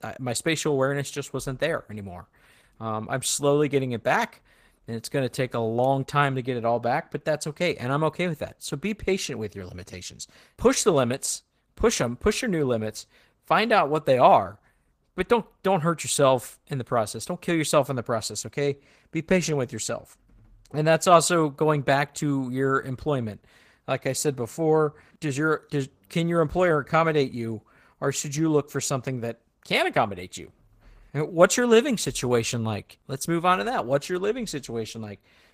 I, my spatial awareness just wasn't there anymore. Um, I'm slowly getting it back. And it's going to take a long time to get it all back, but that's okay, and I'm okay with that. So be patient with your limitations. Push the limits. Push them. Push your new limits. Find out what they are, but don't don't hurt yourself in the process. Don't kill yourself in the process. Okay. Be patient with yourself, and that's also going back to your employment. Like I said before, does your does, can your employer accommodate you, or should you look for something that can accommodate you? What's your living situation like? Let's move on to that. What's your living situation like?